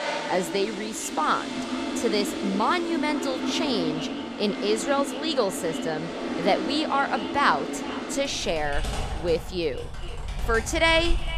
as they respond to this monumental change in Israel's legal system that we are about to share. With you. For today,